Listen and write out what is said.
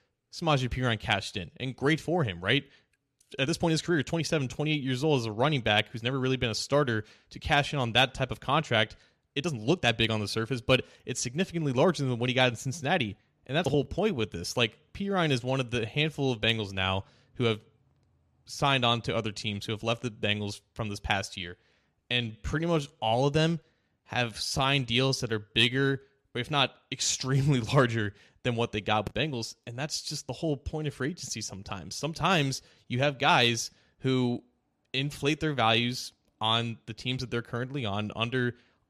Samaj Pirine cashed in. And great for him, right? At this point in his career, 27, 28 years old as a running back who's never really been a starter to cash in on that type of contract. It doesn't look that big on the surface, but it's significantly larger than what he got in Cincinnati. And that's the whole point with this. Like, Pirine is one of the handful of Bengals now who have signed on to other teams who have left the Bengals from this past year. And pretty much all of them have signed deals that are bigger, if not extremely larger. Than what they got with Bengals, and that's just the whole point of free agency sometimes. Sometimes you have guys who inflate their values on the teams that they're currently on under